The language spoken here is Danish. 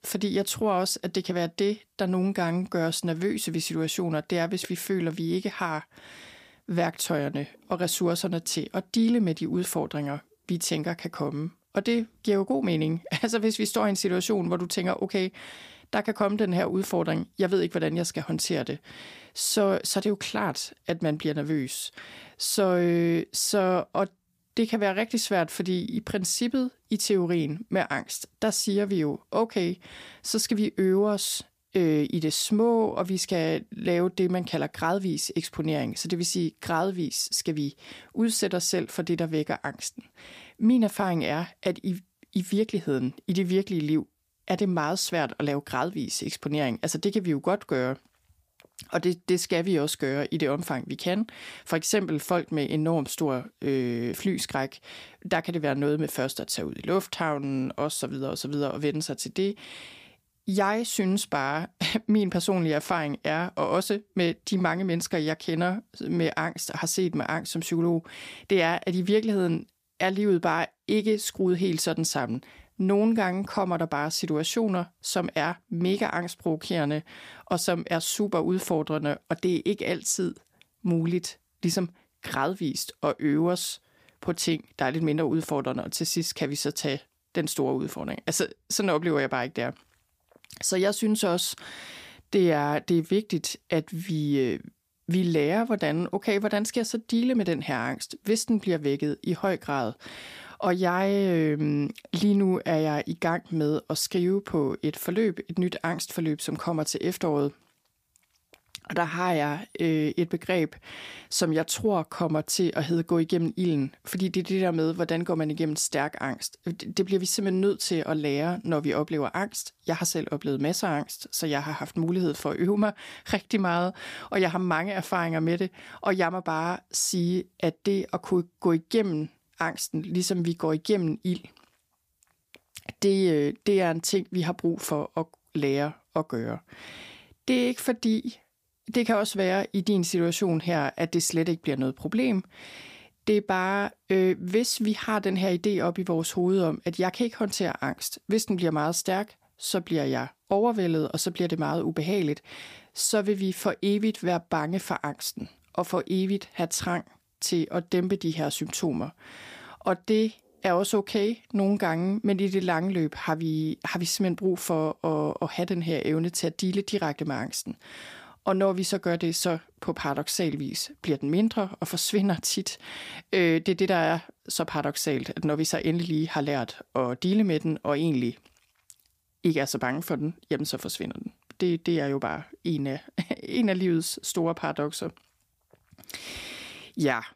Fordi jeg tror også, at det kan være det, der nogle gange gør os nervøse ved situationer. Det er, hvis vi føler, at vi ikke har værktøjerne og ressourcerne til at dele med de udfordringer, vi tænker kan komme. Og det giver jo god mening. Altså hvis vi står i en situation, hvor du tænker, okay, der kan komme den her udfordring, jeg ved ikke, hvordan jeg skal håndtere det. Så, så det er det jo klart, at man bliver nervøs. Så, så og det kan være rigtig svært, fordi i princippet, i teorien med angst, der siger vi jo, okay, så skal vi øve os øh, i det små, og vi skal lave det, man kalder gradvis eksponering. Så det vil sige, gradvis skal vi udsætte os selv for det, der vækker angsten. Min erfaring er, at i, i virkeligheden, i det virkelige liv, er det meget svært at lave gradvis eksponering. Altså det kan vi jo godt gøre. Og det, det skal vi også gøre i det omfang, vi kan. For eksempel folk med enormt stor øh, flyskræk. Der kan det være noget med først at tage ud i lufthavnen osv. osv. Og, og vende sig til det. Jeg synes bare, min personlige erfaring er, og også med de mange mennesker, jeg kender med angst og har set med angst som psykolog, det er, at i virkeligheden er livet bare ikke skruet helt sådan sammen nogle gange kommer der bare situationer, som er mega angstprovokerende, og som er super udfordrende, og det er ikke altid muligt, ligesom gradvist at øve os på ting, der er lidt mindre udfordrende, og til sidst kan vi så tage den store udfordring. Altså, sådan oplever jeg bare ikke der. Så jeg synes også, det er, det er, vigtigt, at vi, vi lærer, hvordan, okay, hvordan skal jeg så dele med den her angst, hvis den bliver vækket i høj grad? Og jeg øh, lige nu er jeg i gang med at skrive på et forløb, et nyt angstforløb, som kommer til efteråret. Og der har jeg øh, et begreb, som jeg tror kommer til at hedde Gå igennem ilden. Fordi det er det der med, hvordan går man igennem stærk angst. Det bliver vi simpelthen nødt til at lære, når vi oplever angst. Jeg har selv oplevet masser af angst, så jeg har haft mulighed for at øve mig rigtig meget. Og jeg har mange erfaringer med det. Og jeg må bare sige, at det at kunne gå igennem, Angsten, ligesom vi går igennem ild, det, det er en ting, vi har brug for at lære at gøre. Det er ikke fordi, det kan også være i din situation her, at det slet ikke bliver noget problem. Det er bare, øh, hvis vi har den her idé op i vores hoved om, at jeg kan ikke håndtere angst, hvis den bliver meget stærk, så bliver jeg overvældet, og så bliver det meget ubehageligt, så vil vi for evigt være bange for angsten, og for evigt have trang til at dæmpe de her symptomer. Og det er også okay nogle gange, men i det lange løb har vi, har vi simpelthen brug for at, at have den her evne til at dele direkte med angsten. Og når vi så gør det, så på paradoxal vis bliver den mindre og forsvinder tit. Det er det, der er så paradoxalt, at når vi så endelig lige har lært at dele med den, og egentlig ikke er så bange for den, jamen så forsvinder den. Det, det er jo bare en af, en af livets store paradoxer. Ja,